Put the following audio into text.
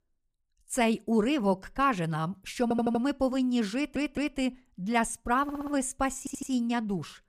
Цей уривок каже нам, що ми повинні жити для справи спасіння душ.